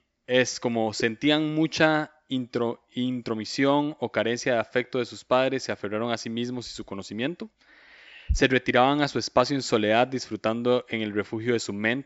es como sentían mucha intro, intromisión o carencia de afecto de sus padres, se aferraron a sí mismos y su conocimiento. Se retiraban a su espacio en soledad, disfrutando en el refugio de su